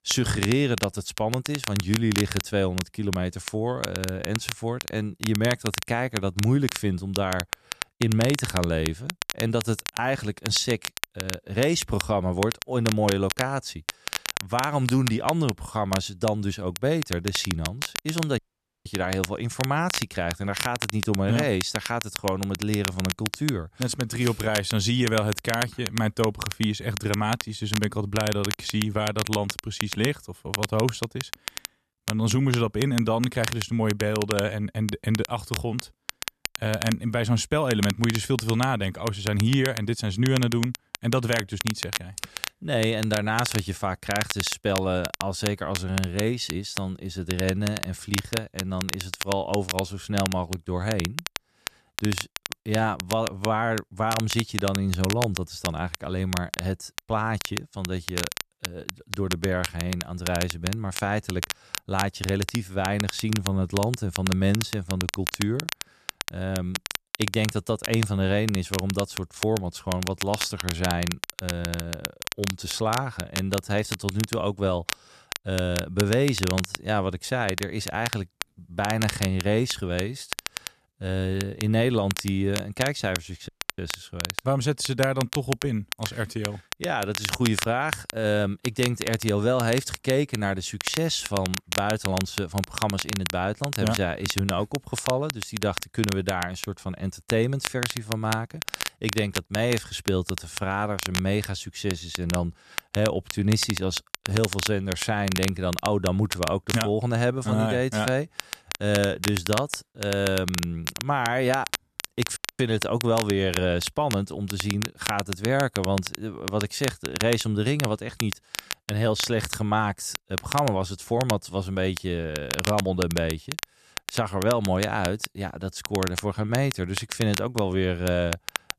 Suggereren dat het spannend is, want jullie liggen 200 kilometer voor uh, enzovoort. En je merkt dat de kijker dat moeilijk vindt om daarin mee te gaan leven en dat het eigenlijk een SEC-raceprogramma uh, wordt in een mooie locatie. Waarom doen die andere programma's dan dus ook beter, de Sinans, is omdat je daar heel veel informatie krijgt. En daar gaat het niet om een ja. race, daar gaat het gewoon om het leren van een cultuur. Net als met drie op reis, dan zie je wel het kaartje. Mijn topografie is echt dramatisch, dus dan ben ik altijd blij dat ik zie waar dat land precies ligt, of, of wat de hoofdstad is. Maar dan zoomen ze dat in en dan krijg je dus de mooie beelden en, en, en de achtergrond. Uh, en bij zo'n spelelement moet je dus veel te veel nadenken. Oh, ze zijn hier en dit zijn ze nu aan het doen. En dat werkt dus niet, zeg jij. Nee, en daarnaast wat je vaak krijgt is spellen, als, zeker als er een race is, dan is het rennen en vliegen en dan is het vooral overal zo snel mogelijk doorheen. Dus ja, waar, waar, waarom zit je dan in zo'n land? Dat is dan eigenlijk alleen maar het plaatje van dat je uh, door de bergen heen aan het reizen bent. Maar feitelijk laat je relatief weinig zien van het land en van de mensen en van de cultuur. Um, ik denk dat dat een van de redenen is waarom dat soort formats gewoon wat lastiger zijn uh, om te slagen. En dat heeft het tot nu toe ook wel uh, bewezen. Want ja, wat ik zei: er is eigenlijk bijna geen race geweest. Uh, in Nederland, die uh, een kijkcijfersucces is geweest. Waarom zetten ze daar dan toch op in als RTL? Ja, dat is een goede vraag. Uh, ik denk dat de RTL wel heeft gekeken naar de succes van, buitenlandse, van programma's in het buitenland. Ja. Zij, is hun ook opgevallen? Dus die dachten, kunnen we daar een soort van entertainmentversie van maken? Ik denk dat mee heeft gespeeld dat de Fraders een mega succes is. En dan hé, opportunistisch als heel veel zenders zijn, denken dan, oh, dan moeten we ook de ja. volgende hebben van die uh, DTV. Ja. Uh, dus dat, um, maar ja, ik vind het ook wel weer uh, spannend om te zien, gaat het werken, want uh, wat ik zeg, Race om de Ringen, wat echt niet een heel slecht gemaakt uh, programma was, het format was een beetje, uh, rammelde een beetje, zag er wel mooi uit, ja, dat scoorde voor geen meter, dus ik vind het ook wel weer uh,